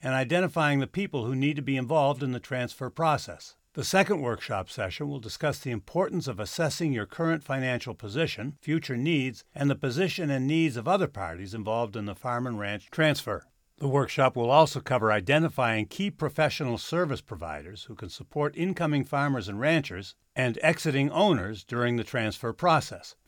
and identifying the people who need to be involved in the transfer process. The second workshop session will discuss the importance of assessing your current financial position, future needs, and the position and needs of other parties involved in the farm and ranch transfer. The workshop will also cover identifying key professional service providers who can support incoming farmers and ranchers and exiting owners during the transfer process